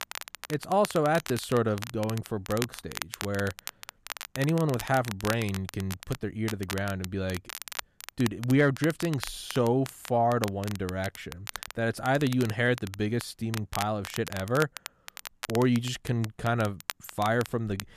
it's also at this sort of going for broke stage where anyone with half a brain can put their ear to the ground and be like, dude, we are drifting so far to one direction that it's either you inherit the biggest steaming pile of shit ever, or you just can kind of fire from the.